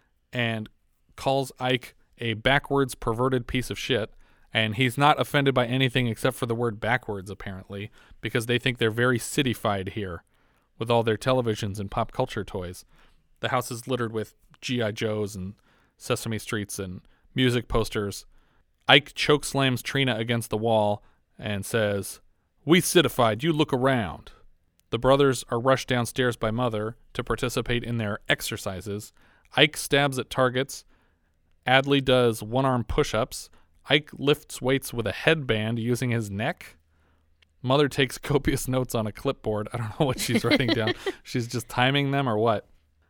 and calls Ike a backwards, perverted piece of shit. And he's not offended by anything except for the word "backwards," apparently, because they think they're very cityfied here, with all their televisions and pop culture toys. The house is littered with GI Joes and Sesame Street's and music posters. Ike choke-slams Trina against the wall and says we citified you look around the brothers are rushed downstairs by mother to participate in their exercises ike stabs at targets adley does one-arm push-ups ike lifts weights with a headband using his neck mother takes copious notes on a clipboard i don't know what she's writing down she's just timing them or what